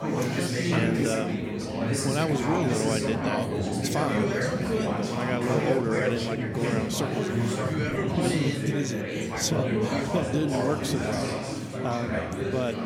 um and um when I was real little, I did that and it was fine. Um, but when I got a little older, I didn't like going around in circles anymore. It made me dizzy, so it didn't work so well. Um, but